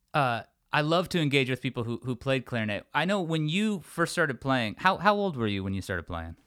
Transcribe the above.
i love to engage with people who who played clarinet i know when you first started playing how how old were you when you started playing